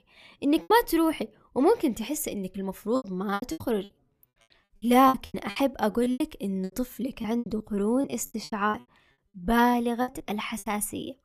إنك ما تروحي وممكن تحس إنك المفروض ما تخرج لكن أحب أقولك إن طفلك عنده قرون استشعار بالغة الحساسية